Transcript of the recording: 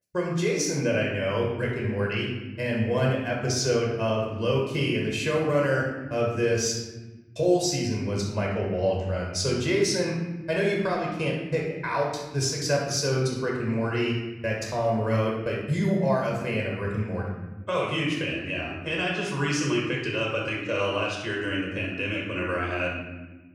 from Jason that I know, Rick and Morty, and one episode of Low Key. And the showrunner of this whole season was Michael Waldron. So, Jason. I know you probably can't pick out the six episodes of Rick and Morty that Tom wrote, but you are a fan of Rick and Morty. Oh, huge fan! Yeah, and I just recently picked it up. I think uh, last year during the pandemic, whenever I had